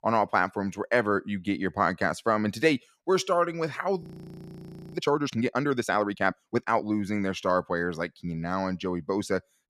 on all platforms wherever you get your podcast from. And today we're starting with how the Chargers can get under the salary cap. Without losing their star players like Keenan Now and Joey Bosa,